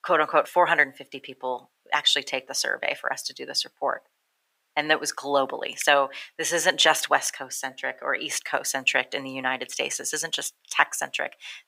quote unquote 450 people actually take the survey for us to do this report and that was globally so this isn't just west coast centric or east coast centric in the united states this isn't just tech centric